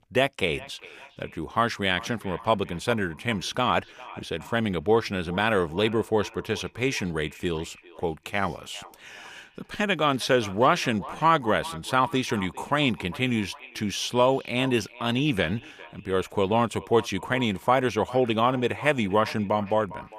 decades. That drew harsh reaction from Republican Senator Tim Scott, who said framing abortion as a matter of labor force participation rate feels, quote, callous. The Pentagon says Russian progress in southeastern Ukraine continues to too slow and is uneven. NPR's Quill Lawrence reports Ukrainian fighters are holding on amid heavy Russian bombardment.